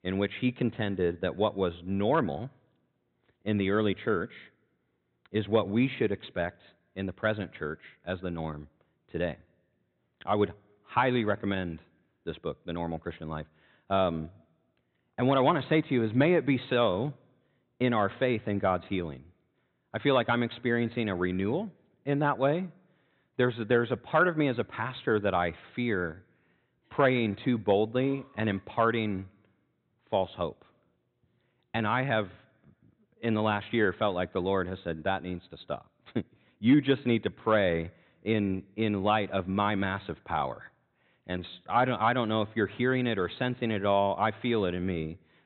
in which he contended that what was normal in the early church, is what we should expect in the present church as the norm today. I would highly recommend this book, The Normal Christian Life. Um, and what I want to say to you is may it be so in our faith in God's healing. I feel like I'm experiencing a renewal in that way. There's a, there's a part of me as a pastor that I fear praying too boldly and imparting false hope. And I have in the last year felt like the lord has said that needs to stop you just need to pray in, in light of my massive power and I don't, I don't know if you're hearing it or sensing it at all i feel it in me